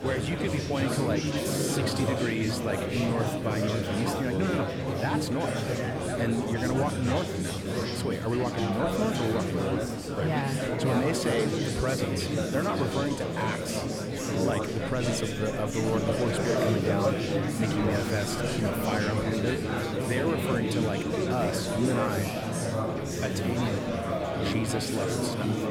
Whereas you could be pointing to like 60 degrees, like north by northeast. You're like, no, no, no, that's north. And you're going to walk north now. So wait, are we walking north, north or we're walking your north, right? Yeah. So yeah. when they say the presence, they're not referring to acts like the presence of the, of the Lord, the Holy Spirit coming down. Making manifest, you know, fire on the head. They're, they're referring to like us, you and I, attaining Jesus level stuff.